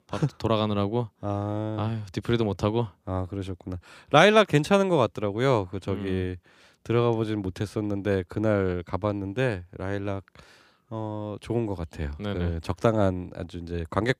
돌아가느라고 아휴 디프이도 못하고 아 그러셨구나 라일락 괜찮은 것 같더라고요 그 저기 음. 들어가 보진 못했었는데 그날 가봤는데 라일락 어 좋은 것 같아요 네그 적당한 아주 이제